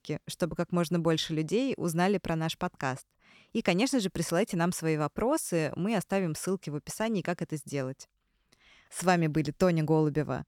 чтобы как можно больше людей узнали про наш подкаст. И, конечно же, присылайте нам свои вопросы, мы оставим ссылки в описании, как это сделать. С вами были Тоня Голубева,